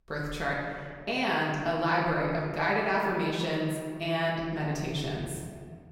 birth chart, and a library of guided affirmations and meditations.